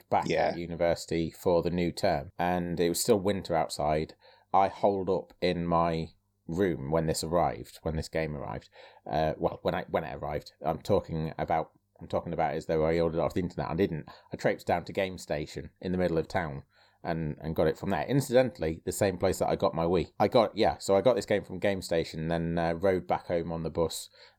back yeah. at university for the new term. And it was still winter outside. I holed up in my room when this arrived, when this game arrived. Uh, well, when, I, when it arrived, I'm talking about, I'm talking about it as though I ordered off the internet. I didn't. I traipsed down to Game Station in the middle of town. And, and got it from there. Incidentally, the same place that I got my Wii. I got yeah, so I got this game from GameStation, then uh, rode back home on the bus